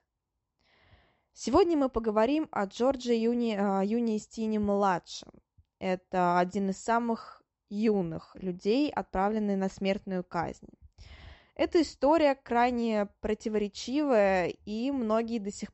Сегодня мы поговорим о Джорджи Юни... Юнистине младшем Это один из самых юных людей, отправленных на смертную казнь. Эта история крайне противоречивая, и многие до сих